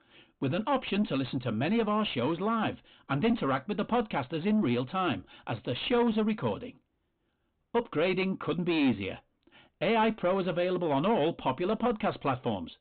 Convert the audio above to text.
With an option to listen to many of our shows live and interact with the podcasters in real time as the shows are recording. Upgrading couldn't be easier. AI Pro is available on all popular podcast platforms,